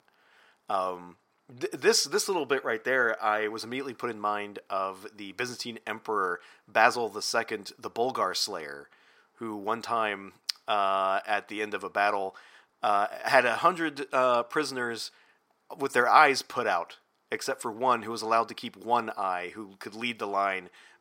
Um, th- this, this little bit right there, I was immediately put in mind of the Byzantine Emperor Basil II, the Bulgar Slayer, who one time uh, at the end of a battle uh, had a hundred uh, prisoners with their eyes put out. Except for one who was allowed to keep one eye, who could lead the line